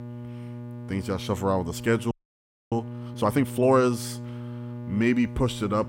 Things got to shuffle around with the schedule, so I think Flores maybe pushed it up